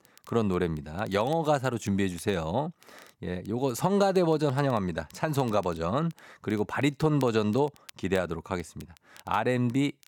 그런 노래입니다. 영어 가사로 준비해 주세요. 예 요거 성가대 버전 환영합니다. 찬송가 버전 그리고 바리톤 버전도 기대하도록 하겠습니다. r&b